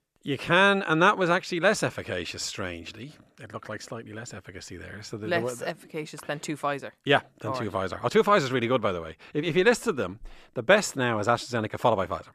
You can, and that was actually less efficacious. Strangely, it looked like slightly less efficacy there. So the, less the, the, efficacious than two Pfizer. Yeah, than two it. Pfizer. Oh, two Pfizer is really good, by the way. If, if you listed them, the best now is AstraZeneca, followed by Pfizer.